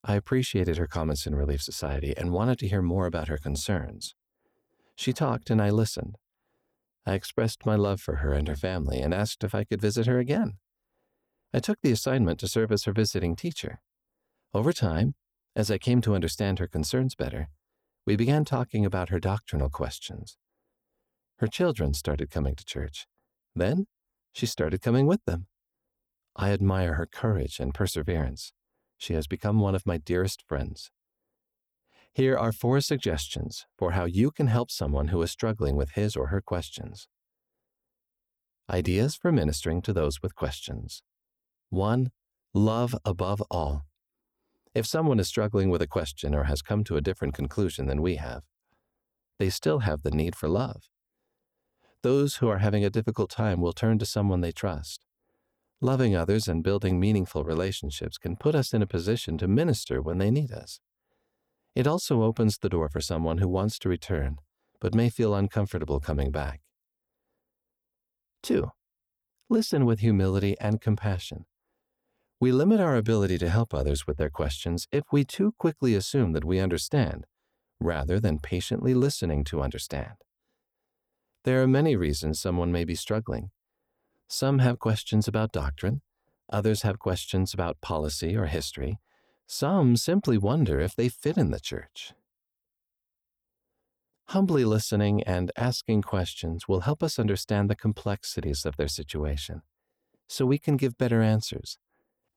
I appreciated her comments in Relief Society and wanted to hear more about her concerns. She talked and I listened. I expressed my love for her and her family and asked if I could visit her again. I took the assignment to serve as her visiting teacher. Over time, as I came to understand her concerns better, we began talking about her doctrinal questions. Her children started coming to church. Then she started coming with them. I admire her courage and perseverance. She has become one of my dearest friends. Here are four suggestions for how you can help someone who is struggling with his or her questions. Ideas for ministering to those with questions. 1. Love above all. If someone is struggling with a question or has come to a different conclusion than we have, they still have the need for love. Those who are having a difficult time will turn to someone they trust. Loving others and building meaningful relationships can put us in a position to minister when they need us. It also opens the door for someone who wants to return but may feel uncomfortable coming back. 2. Listen with humility and compassion. We limit our ability to help others with their questions if we too quickly assume that we understand rather than patiently listening to understand. There are many reasons someone may be struggling. Some have questions about doctrine. Others have questions about policy or history. Some simply wonder if they fit in the church. Humbly listening and asking questions will help us understand the complexities of their situation so we can give better answers.